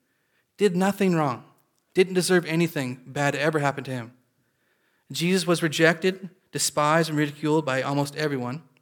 Did nothing wrong. Didn't deserve anything bad to ever happen to him. Jesus was rejected, despised, and ridiculed by almost everyone.